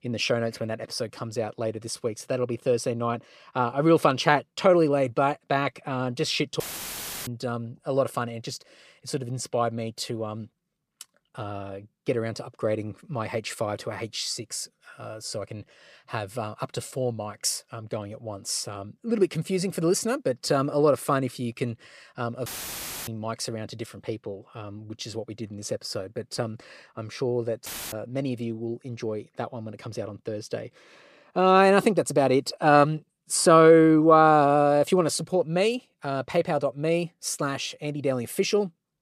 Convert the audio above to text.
in the show notes when that episode comes out later this week. So that'll be Thursday night. Uh, a real fun chat, totally laid back, back uh, just shit talking and um, a lot of fun. And just it sort of inspired me to um uh Get around to upgrading my H5 to a H6, uh, so I can have uh, up to four mics um, going at once. Um, a little bit confusing for the listener, but um, a lot of fun if you can um, avoid passing mics around to different people, um, which is what we did in this episode. But um, I'm sure that many of you will enjoy that one when it comes out on Thursday. Uh, and I think that's about it. Um, so uh, if you want to support me, uh, PayPal.me/AndyDailyOfficial.